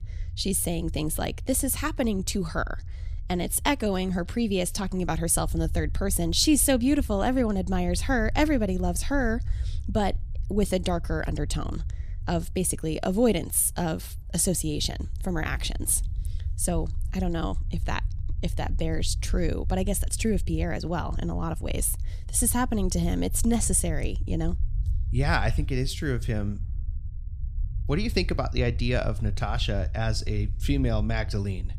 She's saying things like, This is happening to her. And it's echoing her previous talking about herself in the third person. She's so beautiful. Everyone admires her, everybody loves her, but with a darker undertone of basically avoidance of association from her actions so i don't know if that if that bears true but i guess that's true of pierre as well in a lot of ways this is happening to him it's necessary you know yeah i think it is true of him what do you think about the idea of natasha as a female magdalene